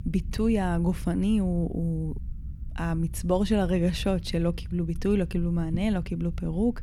הגופני הוא, הוא המצבור של הרגשות שלא קיבלו ביטוי, לא קיבלו מענה, לא קיבלו פירוק,